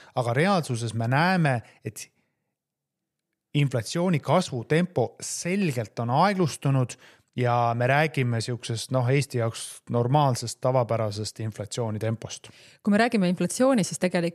, aga reaalsuses me näeme , et inflatsiooni kasvutempo selgelt on aeglustunud ja me räägime siuksest noh , Eesti jaoks normaalsest tavapärasest inflatsioonitempost . kui me räägime inflatsiooni , siis